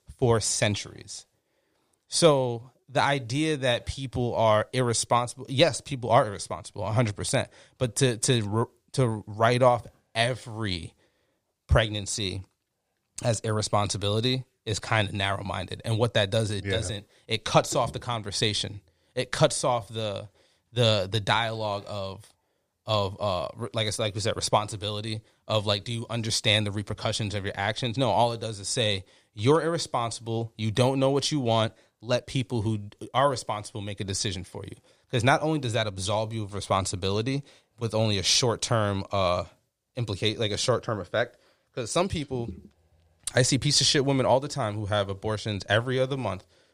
for centuries so the idea that people are irresponsible yes people are irresponsible 100% but to, to, to write off every pregnancy as irresponsibility is kind of narrow-minded, and what that does, it yeah. doesn't. It cuts off the conversation. It cuts off the the the dialogue of of uh, like I said, like we said, responsibility of like, do you understand the repercussions of your actions? No, all it does is say you're irresponsible. You don't know what you want. Let people who are responsible make a decision for you. Because not only does that absolve you of responsibility with only a short-term uh implicate, like a short-term effect. Because some people I see piece of shit women all the time who have abortions every other month,